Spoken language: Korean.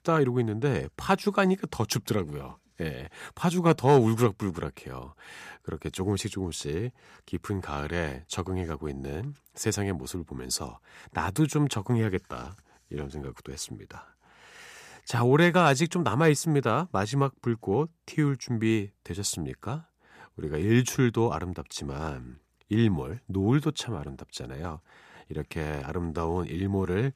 이러고 있는데, 파주 가니까 더 춥더라고요. 예. 파주가 더 울그락불그락해요. 그렇게 조금씩 조금씩 깊은 가을에 적응해 가고 있는 세상의 모습을 보면서, 나도 좀 적응해야겠다. 이런 생각도 했습니다. 자, 올해가 아직 좀 남아 있습니다. 마지막 불꽃 튀울 준비 되셨습니까? 우리가 일출도 아름답지만, 일몰, 노을도 참 아름답잖아요. 이렇게 아름다운 일몰을